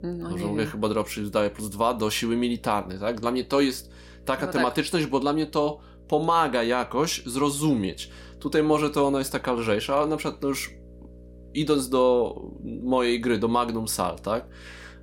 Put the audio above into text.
dwa? No, no, chyba drobczy, daje plus 2 do siły militarnej, tak? Dla mnie to jest taka no, tematyczność, tak. bo dla mnie to pomaga jakoś zrozumieć. Tutaj może to ona jest taka lżejsza, ale na przykład no już idąc do mojej gry, do Magnum Sal, tak,